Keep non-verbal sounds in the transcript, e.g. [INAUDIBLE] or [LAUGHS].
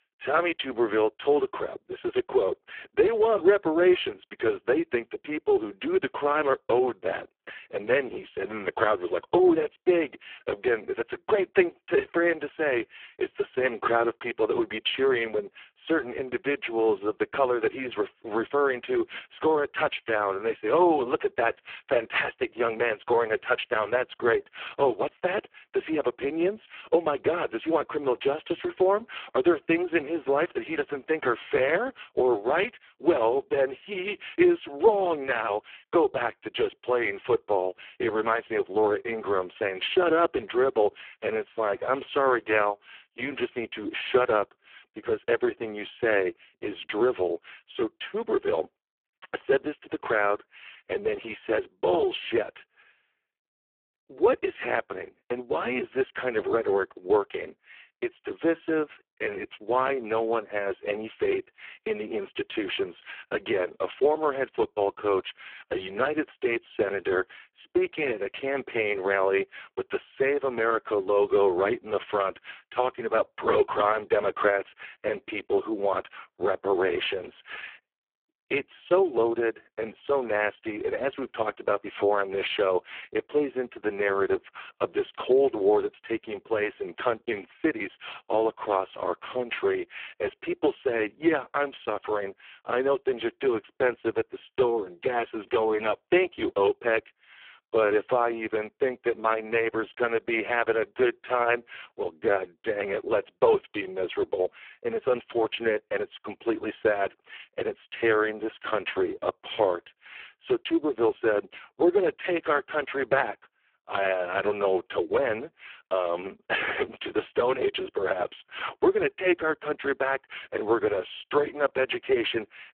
Tommy Tuberville told a crowd, this is a quote, they want reparations because they think the people who do the crime are owed that. And then he said, and the crowd was like, oh, that's big. Again, that's a great thing to, for him to say. It's the same crowd of people that would be cheering when certain individuals of the color that he's re- referring to score a touchdown. And they say, oh, look at that fantastic young man scoring a touchdown. That's great. Oh, what's that? Does he have opinions? Oh, my God. Does he want criminal justice reform? Are there things in his life that he doesn't think are fair or right? Well, then he is wrong now. Go back to just playing football. Football, it reminds me of Laura Ingram saying, shut up and dribble. And it's like, I'm sorry, gal. You just need to shut up because everything you say is drivel. So, Tuberville said this to the crowd, and then he says, bullshit. What is happening, and why is this kind of rhetoric working? It's divisive, and it's why no one has any faith in the institutions. Again, a former head football coach, a United States senator, speaking at a campaign rally with the Save America logo right in the front, talking about pro crime Democrats and people who want reparations it's so loaded and so nasty and as we've talked about before on this show it plays into the narrative of this cold war that's taking place in in cities all across our country as people say yeah i'm suffering i know things are too expensive at the store and gas is going up thank you opec but if i even think that my neighbor's going to be having a good time, well god dang it, let's both be miserable. and it's unfortunate and it's completely sad and it's tearing this country apart. so tuberville said, we're going to take our country back. i i don't know to when, um [LAUGHS] to the stone ages perhaps. we're going to take our country back and we're going to straighten up education